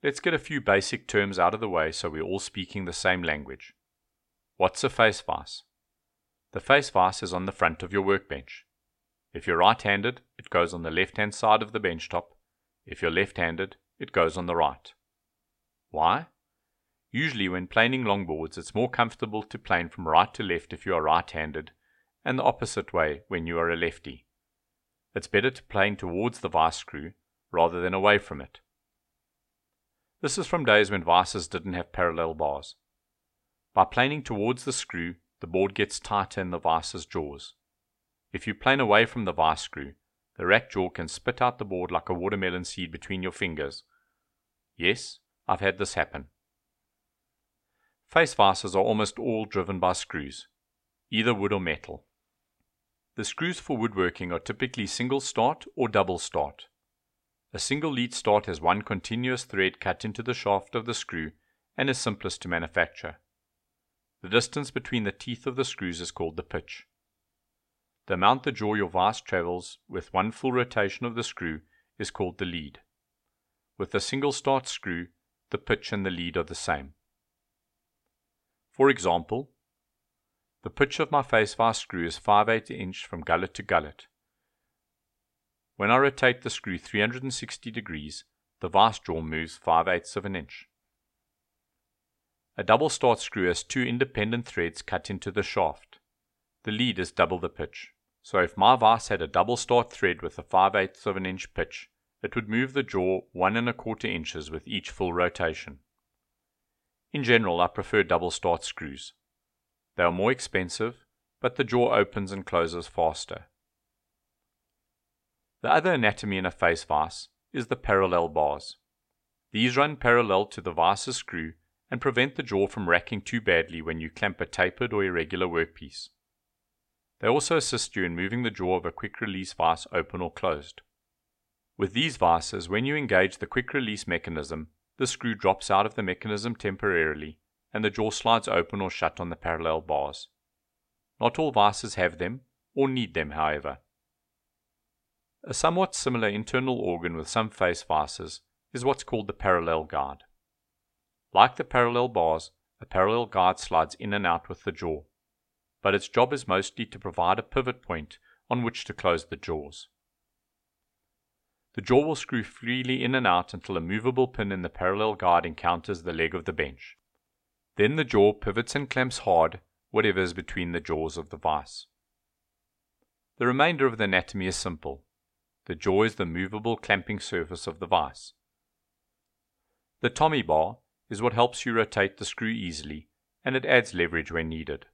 let's get a few basic terms out of the way so we're all speaking the same language. what's a face vise? the face vise is on the front of your workbench. if you're right-handed, it goes on the left-hand side of the bench top. if you're left-handed, it goes on the right. why? usually when planing long boards, it's more comfortable to plane from right to left if you are right-handed. And the opposite way when you are a lefty. It's better to plane towards the vice screw rather than away from it. This is from days when vices didn't have parallel bars. By planing towards the screw, the board gets tighter in the vices' jaws. If you plane away from the vice screw, the rack jaw can spit out the board like a watermelon seed between your fingers. Yes, I've had this happen. Face vices are almost all driven by screws, either wood or metal. The screws for woodworking are typically single start or double start. A single lead start has one continuous thread cut into the shaft of the screw and is simplest to manufacture. The distance between the teeth of the screws is called the pitch. The amount the jaw your vise travels with one full rotation of the screw is called the lead. With a single start screw, the pitch and the lead are the same. For example, the pitch of my face vise screw is 5/8 inch from gullet to gullet. When I rotate the screw 360 degrees, the vise jaw moves 5/8 of an inch. A double-start screw has two independent threads cut into the shaft. The lead is double the pitch. So if my vise had a double-start thread with a 5/8 of an inch pitch, it would move the jaw one and a quarter inches with each full rotation. In general, I prefer double-start screws. They are more expensive, but the jaw opens and closes faster. The other anatomy in a face vise is the parallel bars. These run parallel to the vise's screw and prevent the jaw from racking too badly when you clamp a tapered or irregular workpiece. They also assist you in moving the jaw of a quick release vise open or closed. With these vises, when you engage the quick release mechanism, the screw drops out of the mechanism temporarily. And the jaw slides open or shut on the parallel bars. Not all vices have them or need them, however. A somewhat similar internal organ with some face vices is what's called the parallel guard. Like the parallel bars, a parallel guard slides in and out with the jaw, but its job is mostly to provide a pivot point on which to close the jaws. The jaw will screw freely in and out until a movable pin in the parallel guard encounters the leg of the bench. Then the jaw pivots and clamps hard whatever is between the jaws of the vise. The remainder of the anatomy is simple. The jaw is the movable clamping surface of the vise. The tommy bar is what helps you rotate the screw easily, and it adds leverage when needed.